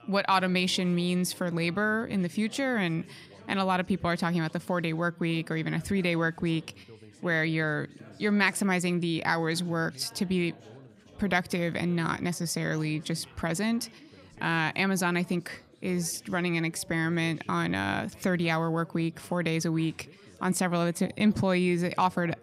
what automation means for labor in the future. And and a lot of people are talking about the four day work week or even a three day work week, where you're you're maximizing the hours worked to be productive and not necessarily just present. Uh, Amazon, I think is running an experiment on a 30-hour work week four days a week on several of its employees it offered